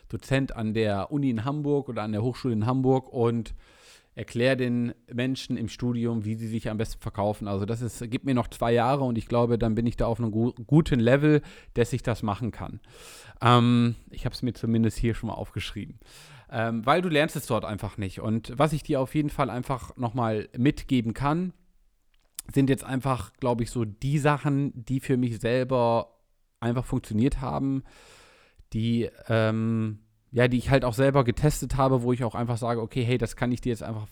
Dozent an der Uni in Hamburg oder an der Hochschule in Hamburg und erklär den Menschen im Studium, wie sie sich am besten verkaufen. Also, das ist, gibt mir noch zwei Jahre und ich glaube, dann bin ich da auf einem go- guten Level, dass ich das machen kann. Ähm, ich habe es mir zumindest hier schon mal aufgeschrieben. Ähm, weil du lernst es dort einfach nicht. Und was ich dir auf jeden Fall einfach nochmal mitgeben kann, sind jetzt einfach, glaube ich, so die Sachen, die für mich selber einfach funktioniert haben, die, ähm, ja, die ich halt auch selber getestet habe, wo ich auch einfach sage, okay, hey, das kann ich dir jetzt einfach